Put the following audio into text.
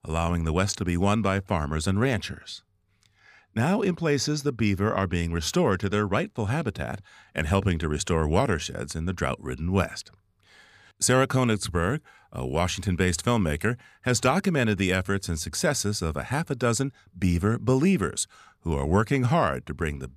allowing the West to be won by farmers and ranchers. Now, in places, the beaver are being restored to their rightful habitat and helping to restore watersheds in the drought ridden West. Sarah Konigsberg, a Washington based filmmaker, has documented the efforts and successes of a half a dozen beaver believers who are working hard to bring the